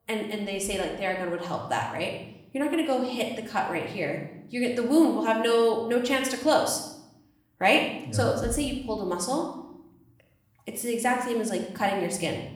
and and they say like theragun would help that, right? You're not going to go hit the cut right here. you the wound will have no no chance to close, right? Yeah. So let's say you pulled a muscle. It's the exact same as like cutting your skin.